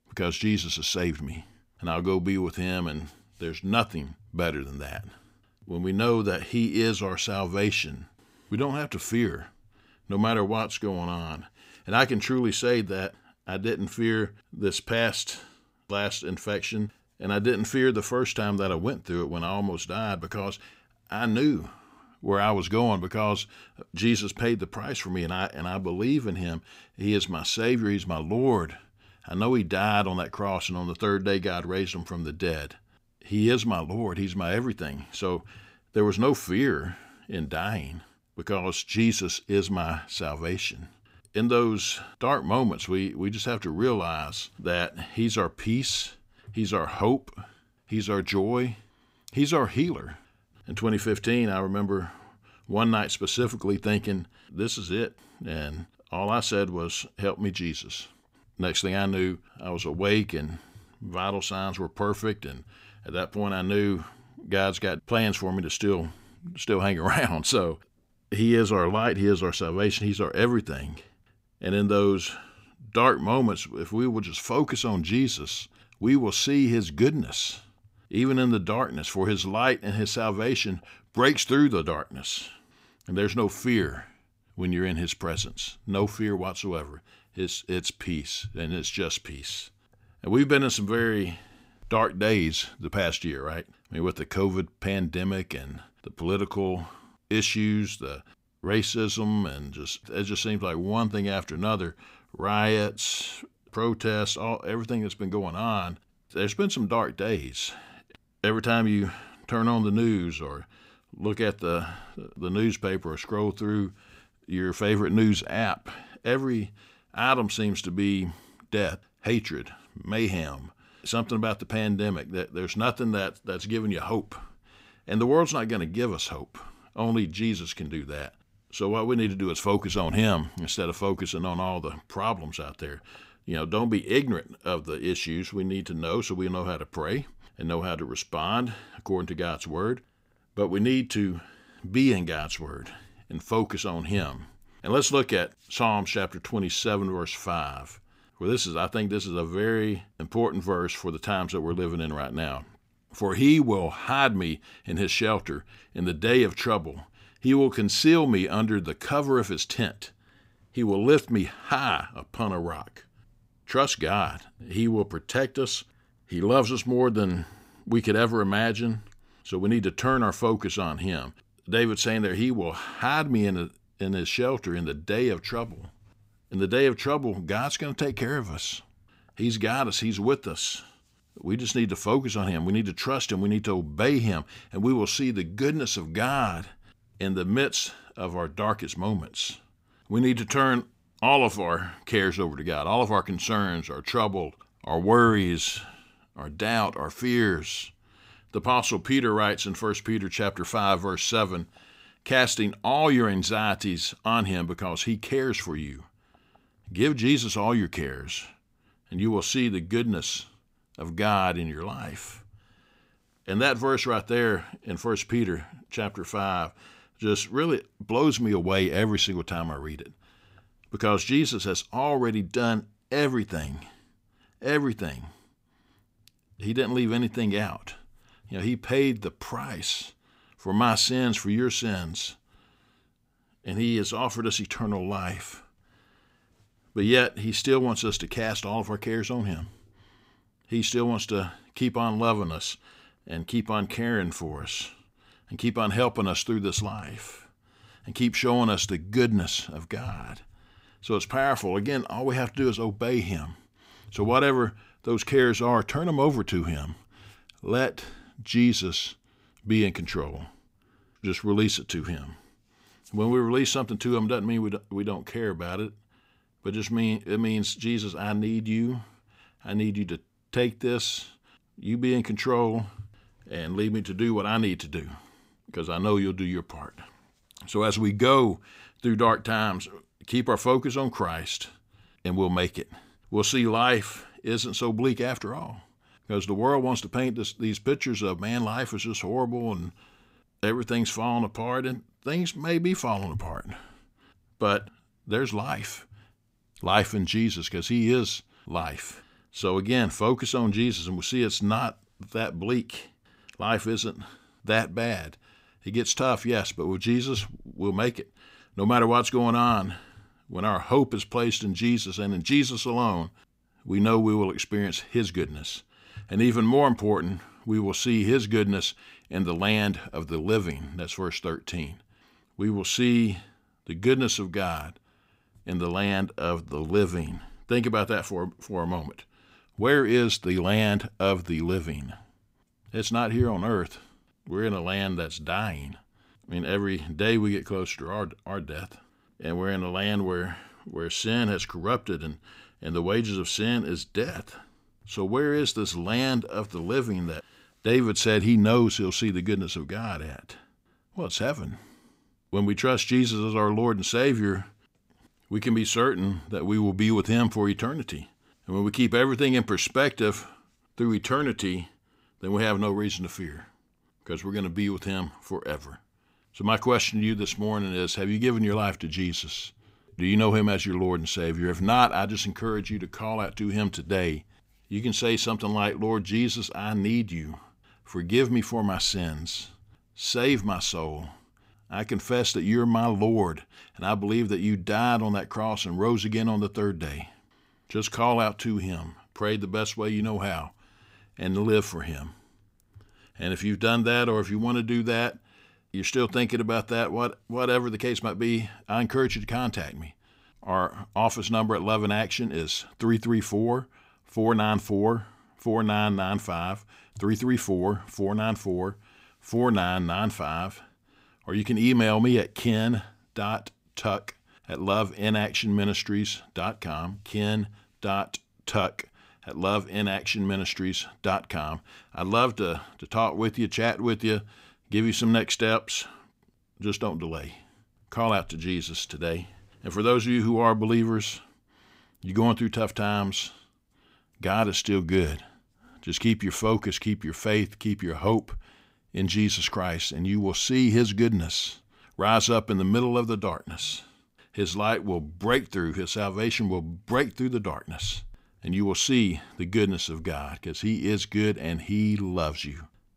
because Jesus has saved me and I'll go be with him, and there's nothing better than that. When we know that he is our salvation, we don't have to fear no matter what's going on. And I can truly say that I didn't fear this past, last infection. And I didn't fear the first time that I went through it when I almost died because I knew where I was going because Jesus paid the price for me and I, and I believe in him. He is my Savior, He's my Lord. I know He died on that cross and on the third day God raised him from the dead. He is my Lord, He's my everything. So there was no fear in dying because Jesus is my salvation. In those dark moments, we, we just have to realize that He's our peace. He's our hope, he's our joy, he's our healer. In 2015, I remember one night specifically thinking this is it, and all I said was help me Jesus. Next thing I knew, I was awake and vital signs were perfect and at that point I knew God's got plans for me to still still hang around. So, he is our light, he is our salvation, he's our everything. And in those dark moments, if we would just focus on Jesus, We will see his goodness, even in the darkness, for his light and his salvation breaks through the darkness. And there's no fear when you're in his presence. No fear whatsoever. It's it's peace, and it's just peace. And we've been in some very dark days the past year, right? I mean with the COVID pandemic and the political issues, the racism and just it just seems like one thing after another riots, Protests, all, everything that's been going on. There's been some dark days. Every time you turn on the news or look at the the newspaper or scroll through your favorite news app, every item seems to be death, hatred, mayhem, something about the pandemic. That there's nothing that that's giving you hope, and the world's not going to give us hope. Only Jesus can do that. So what we need to do is focus on Him instead of focusing on all the problems out there you know don't be ignorant of the issues we need to know so we know how to pray and know how to respond according to God's word but we need to be in God's word and focus on him and let's look at psalm chapter 27 verse 5 where well, this is i think this is a very important verse for the times that we're living in right now for he will hide me in his shelter in the day of trouble he will conceal me under the cover of his tent he will lift me high upon a rock trust god he will protect us he loves us more than we could ever imagine so we need to turn our focus on him david's saying there he will hide me in, a, in his shelter in the day of trouble in the day of trouble god's going to take care of us he's got us he's with us we just need to focus on him we need to trust him we need to obey him and we will see the goodness of god in the midst of our darkest moments we need to turn all of our cares over to god all of our concerns our trouble our worries our doubt our fears the apostle peter writes in 1 peter chapter 5 verse 7 casting all your anxieties on him because he cares for you give jesus all your cares and you will see the goodness of god in your life and that verse right there in 1 peter chapter 5 just really blows me away every single time i read it because Jesus has already done everything everything he didn't leave anything out you know he paid the price for my sins for your sins and he has offered us eternal life but yet he still wants us to cast all of our cares on him he still wants to keep on loving us and keep on caring for us and keep on helping us through this life and keep showing us the goodness of God so it's powerful. Again, all we have to do is obey him. So whatever those cares are, turn them over to him. Let Jesus be in control. Just release it to him. When we release something to him doesn't mean we don't care about it, but just mean it means Jesus, I need you. I need you to take this. You be in control and lead me to do what I need to do because I know you'll do your part. So as we go through dark times Keep our focus on Christ and we'll make it. We'll see life isn't so bleak after all because the world wants to paint this, these pictures of man, life is just horrible and everything's falling apart and things may be falling apart. But there's life, life in Jesus because He is life. So again, focus on Jesus and we'll see it's not that bleak. Life isn't that bad. It gets tough, yes, but with Jesus, we'll make it. No matter what's going on, when our hope is placed in Jesus and in Jesus alone, we know we will experience His goodness. And even more important, we will see His goodness in the land of the living. That's verse 13. We will see the goodness of God in the land of the living. Think about that for, for a moment. Where is the land of the living? It's not here on earth. We're in a land that's dying. I mean, every day we get closer to our, our death. And we're in a land where, where sin has corrupted, and, and the wages of sin is death. So, where is this land of the living that David said he knows he'll see the goodness of God at? Well, it's heaven. When we trust Jesus as our Lord and Savior, we can be certain that we will be with Him for eternity. And when we keep everything in perspective through eternity, then we have no reason to fear because we're going to be with Him forever. So, my question to you this morning is Have you given your life to Jesus? Do you know him as your Lord and Savior? If not, I just encourage you to call out to him today. You can say something like, Lord Jesus, I need you. Forgive me for my sins. Save my soul. I confess that you're my Lord, and I believe that you died on that cross and rose again on the third day. Just call out to him. Pray the best way you know how and live for him. And if you've done that, or if you want to do that, you're still thinking about that, what, whatever the case might be, I encourage you to contact me. Our office number at Love in Action is 334 494 4995. 334 494 4995. Or you can email me at Ken.Tuck at Love in Ken.Tuck at Love I'd love to, to talk with you, chat with you. Give you some next steps. Just don't delay. Call out to Jesus today. And for those of you who are believers, you're going through tough times. God is still good. Just keep your focus, keep your faith, keep your hope in Jesus Christ, and you will see His goodness rise up in the middle of the darkness. His light will break through, His salvation will break through the darkness, and you will see the goodness of God because He is good and He loves you.